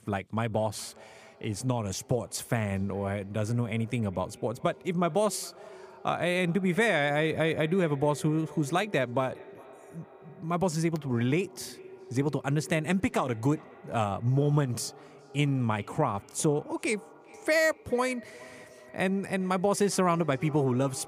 like my boss is not a sports fan or doesn't know anything about sports but if my boss uh, and to be fair i I, I do have a boss who, who's like that but my boss is able to relate is able to understand and pick out a good uh moment in my craft so okay fair point and and my boss is surrounded by people who love